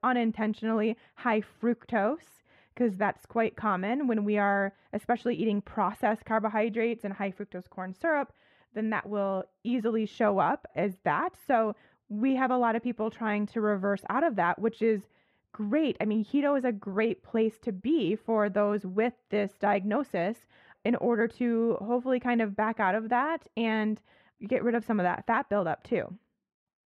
unintentionally high fructose, because that's quite common when we are, especially eating processed carbohydrates and high fructose corn syrup, then that will easily show up as that. So we have a lot of people trying to reverse out of that, which is. Great. I mean, keto is a great place to be for those with this diagnosis in order to hopefully kind of back out of that and get rid of some of that fat buildup too.